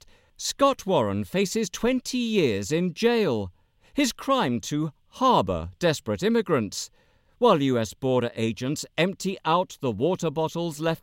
Scott Warren faces 20 years in jail. His crime to harbor desperate immigrants, while U.S. border agents empty out the water bottles